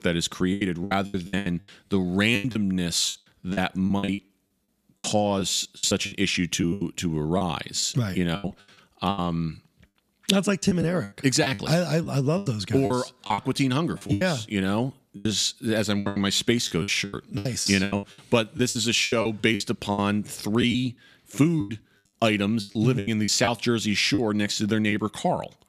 that is created rather than the randomness that might cause such an issue to to arise right you know um that's like tim and eric exactly i i, I love those guys or aquatine hunger Force, yeah. you know just as i'm wearing my space ghost shirt nice you know but this is a show based upon three food items living mm-hmm. in the south jersey shore next to their neighbor carl